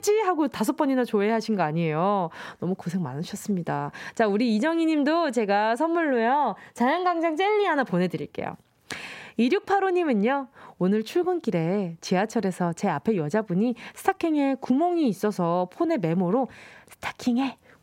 하고. 다섯 번이나 조회하신 거 아니에요. 너무 고생 많으셨습니다. 자, 우리 이정희 님도 제가 선물로요. 자연광장 젤리 하나 보내드릴게요. 2685 님은요. 오늘 출근길에 지하철에서 제 앞에 여자분이 스타킹에 구멍이 있어서 폰에 메모로 스타킹에